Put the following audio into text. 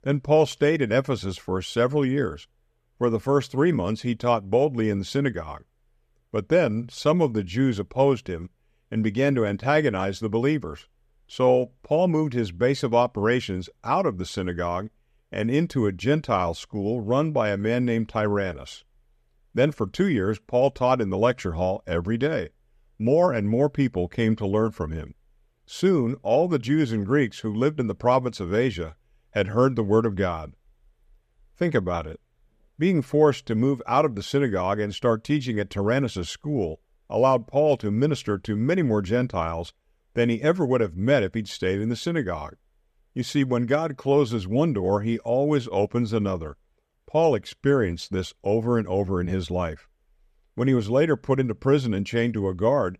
Then Paul stayed in Ephesus for several years. For the first three months, he taught boldly in the synagogue. But then some of the Jews opposed him and began to antagonize the believers. So Paul moved his base of operations out of the synagogue and into a Gentile school run by a man named Tyrannus. Then, for two years, Paul taught in the lecture hall every day. More and more people came to learn from him. Soon, all the Jews and Greeks who lived in the province of Asia had heard the Word of God. Think about it. Being forced to move out of the synagogue and start teaching at Tyrannus' school allowed Paul to minister to many more Gentiles than he ever would have met if he'd stayed in the synagogue. You see, when God closes one door, he always opens another. Paul experienced this over and over in his life. When he was later put into prison and chained to a guard,